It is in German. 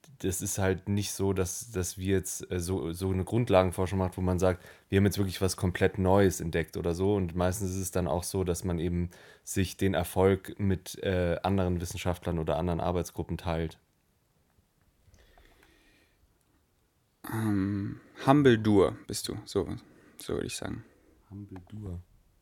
das ist halt nicht so, dass, dass wir jetzt äh, so, so eine Grundlagenforschung machen, wo man sagt, wir haben jetzt wirklich was komplett Neues entdeckt oder so. Und meistens ist es dann auch so, dass man eben sich den Erfolg mit äh, anderen Wissenschaftlern oder anderen Arbeitsgruppen teilt. Um, Humble-Dur bist du, so, so würde ich sagen. Humble-Dur?